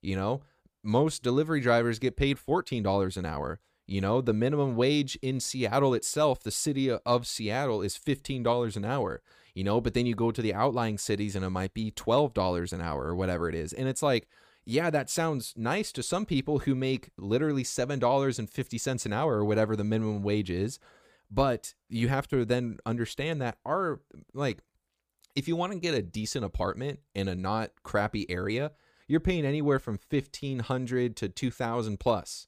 you know most delivery drivers get paid $14 an hour you know, the minimum wage in Seattle itself, the city of Seattle is $15 an hour, you know, but then you go to the outlying cities and it might be $12 an hour or whatever it is. And it's like, yeah, that sounds nice to some people who make literally $7.50 an hour or whatever the minimum wage is. But you have to then understand that our like if you want to get a decent apartment in a not crappy area, you're paying anywhere from 1500 to 2000 plus.